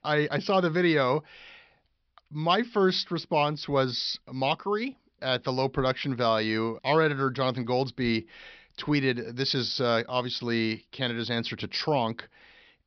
I, I saw the video. My first response was mockery at the low production value. Our editor Jonathan Goldsby tweeted, "This is uh, obviously Canada's answer to Trunk,"